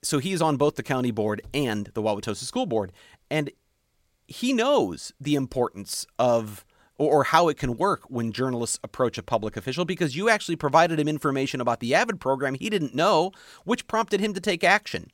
so he's on both the county board and the Wauwatosa School Board. And he knows the importance of, or how it can work when journalists approach a public official, because you actually provided him information about the AVID program he didn't know, which prompted him to take action.